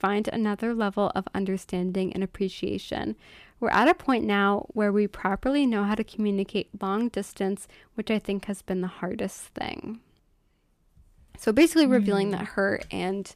another level of understanding and appreciation we're at a point now where we properly know how to communicate long distance which i think has been the hardest thing so basically mm. revealing that her and